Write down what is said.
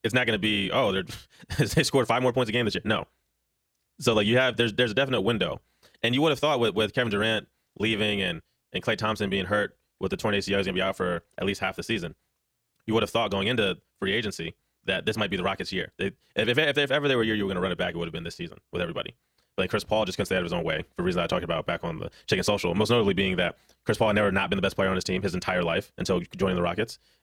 it's not gonna be, oh, they're they scored five more points a game this year. No. So like you have there's there's a definite window, and you would have thought with with Kevin Durant leaving and and Clay Thompson being hurt with the torn ACL he's going to be out for at least half the season, you would have thought going into free agency that this might be the Rockets' year. They if if if they, if ever they were a year you were going to run it back, it would have been this season with everybody. And Chris Paul just couldn't stay out of his own way for reasons that I talked about back on the Chicken Social. Most notably being that Chris Paul had never not been the best player on his team his entire life until joining the Rockets.